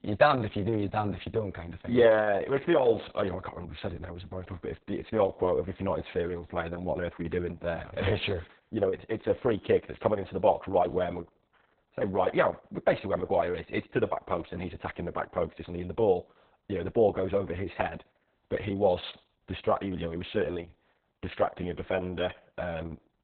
you're damned if you do, you're damned if you don't kind of thing. Yeah, it's, it's the old oh, you know, I can't remember who said it now, it was a Brian Club, but if, it's the old quote of if you're not interfering with play, then what on earth were you doing there? Yeah, sure. You know, it's, it's a free kick that's coming into the box right where Mag- say right yeah, you know, basically where Maguire is, it's to the back post and he's attacking the back post, isn't he? And the ball, you know, the ball goes over his head. But he was distracting. You know, he was certainly distracting a defender. Um,